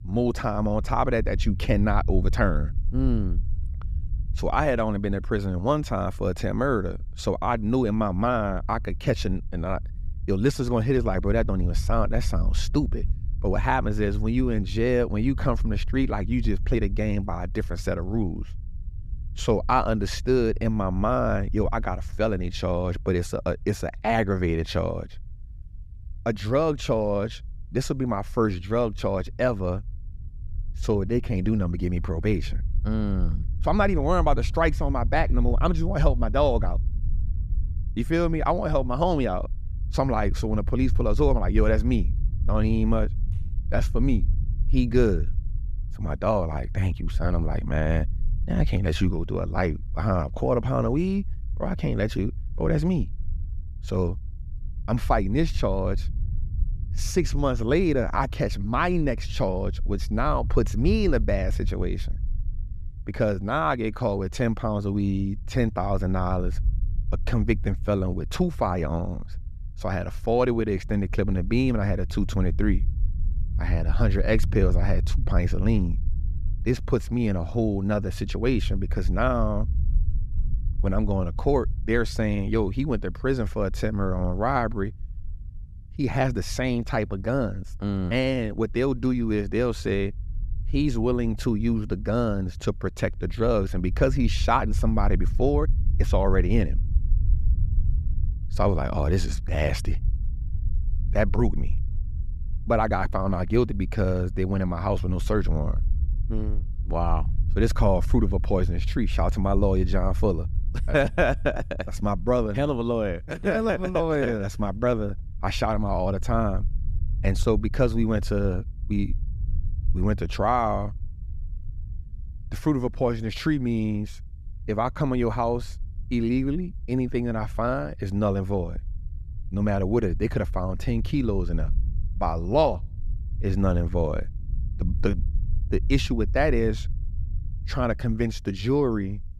more time on top of that that you cannot overturn. Mm. So I had only been in prison one time for a ten murder. So I knew in my mind I could catch an and I yo, listeners gonna hit us like, bro, that don't even sound that sounds stupid. But what happens is when you in jail, when you come from the street, like you just play the game by a different set of rules. So I understood in my mind, yo, I got a felony charge, but it's a, a it's an aggravated charge. A drug charge, this will be my first drug charge ever. So they can't do nothing but give me probation. Mm. So I'm not even worrying about the strikes on my back no more. I'm just want to help my dog out. You feel me? I wanna help my homie out. So I'm like, so when the police pull us over, I'm like, yo, that's me. Don't need much. That's for me. He good. So my dog, like, thank you, son. I'm like, man, now I can't let you go do a light behind a quarter pound of weed, bro. I can't let you. Bro, oh, that's me. So I'm fighting this charge. Six months later, I catch my next charge, which now puts me in a bad situation because now I get caught with ten pounds of weed, ten thousand dollars, a convicting felon with two firearms. so I had a forty with an extended clip and the beam, and I had a two twenty three I had a hundred x pills, I had two pints of lean. This puts me in a whole nother situation because now when I'm going to court, they're saying, yo, he went to prison for a murder on a robbery. He has the same type of guns. Mm. And what they'll do you is they'll say he's willing to use the guns to protect the drugs. And because he's shot somebody before, it's already in him. So I was like, oh, this is nasty. That broke me. But I got found out guilty because they went in my house with no search warrant. Mm. Wow. So this is called Fruit of a Poisonous Tree. Shout out to my lawyer, John Fuller. That's my brother. Hell of a lawyer. Hell of a lawyer. That's my brother. I shot him out all the time. And so because we went to we we went to trial, the fruit of a poisonous tree means if I come on your house illegally, anything that I find is null and void. No matter what it is. They could have found 10 kilos in there. By law, it's null and void. The, the, the issue with that is trying to convince the jury